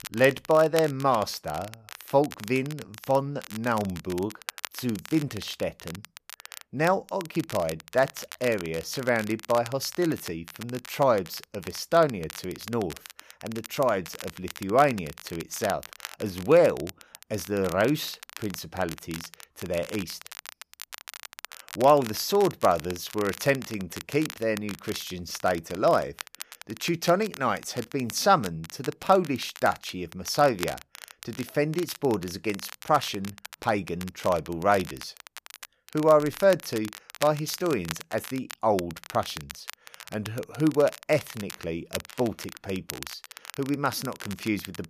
led by their master Falkvin von Naumburg to Winterstetten, now occupied that area surrounded by hostility from the tribes of Estonia to its north. And the tribes of Lithuania to its south, as well as the Rous principalities to their east. While the Sword Brothers were attempting to keep their new Christian state alive, the Teutonic Knights had been summoned to the Polish Duchy of Masovia to defend its borders against Prussian pagan tribal raiders, who are referred to by historians as the Old Prussians and who were ethnically a baltic peoples who we must not confuse with the